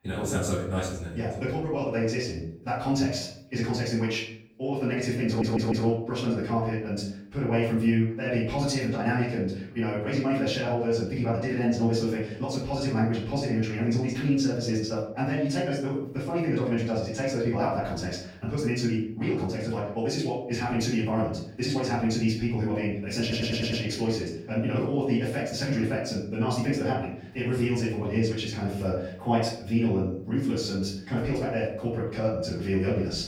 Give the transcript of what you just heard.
you know it all sounds so nice, doesn't it? You yeah, know, the part- corporate world that they exist in that context. Is a context in which all of the negative things are all brushed under the carpet and put away from view. They're being positive and dynamic and, you know, raising money for their shareholders and thinking about the dividends and all this sort of thing. Lots of positive language and positive imagery and everything's all these clean surfaces and stuff. And then you take those, the, the funny thing the documentary does is it takes those people out of that context and puts them into the Real context of like, well, this is what is happening to the environment. This is what is happening to these people who are being essentially exploited. And, you know, look at all of the effects, the secondary effects and the nasty things that are happening. It reveals it for what it is, which is kind of uh, quite venal and ruthless and kind of peels back their corporate curtain to reveal the ugliness.